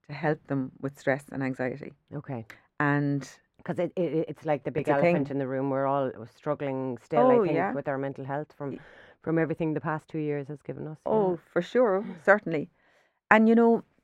to help them with stress and anxiety. Okay. And because it, it, it's like the big elephant in the room, we're all struggling still, oh, I think, yeah. with our mental health from, from everything the past two years has given us. You know? Oh, for sure. Certainly. And you know,